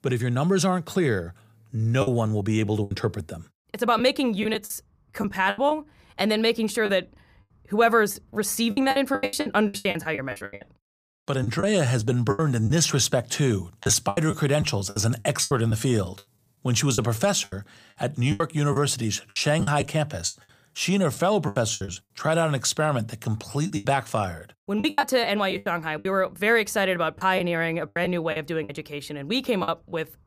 But if your numbers aren't clear, no one will be able to interpret them. It's about making units compatible and then making sure that. Whoever's receiving that information understands how you're measuring it. But Andrea has been burned in this respect too, despite her credentials as an expert in the field. When she was a professor at New York University's Shanghai campus, she and her fellow professors tried out an experiment that completely backfired. When we got to NYU Shanghai, we were very excited about pioneering a brand new way of doing education, and we came up with